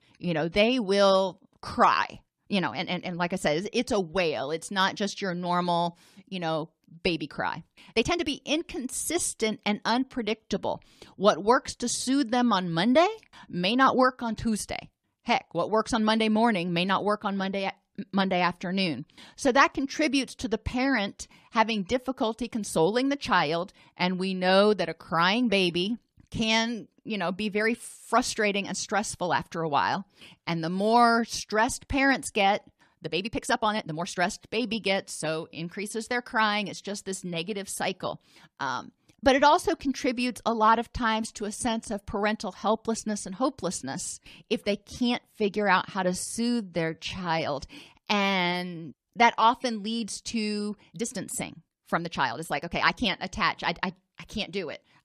you know they will cry you know and, and, and like i said it's a wail it's not just your normal you know baby cry they tend to be inconsistent and unpredictable what works to soothe them on monday may not work on tuesday Heck, what works on Monday morning may not work on Monday Monday afternoon. So that contributes to the parent having difficulty consoling the child and we know that a crying baby can, you know, be very frustrating and stressful after a while. And the more stressed parents get, the baby picks up on it, the more stressed baby gets, so increases their crying. It's just this negative cycle. Um but it also contributes a lot of times to a sense of parental helplessness and hopelessness if they can't figure out how to soothe their child and that often leads to distancing from the child it's like okay i can't attach i, I, I can't do it